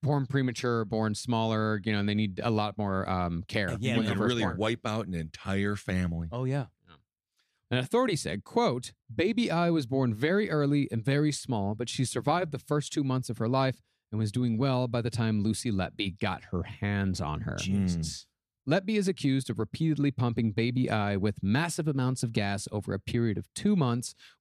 born premature, born smaller, you know, and they need a lot more um, care. Yeah. they really born. wipe out an entire family. Oh, yeah. yeah. An authority said, quote, Baby I was born very early and very small, but she survived the first two months of her life and was doing well by the time Lucy Letby got her hands on her. Letby is accused of repeatedly pumping baby eye with massive amounts of gas over a period of two months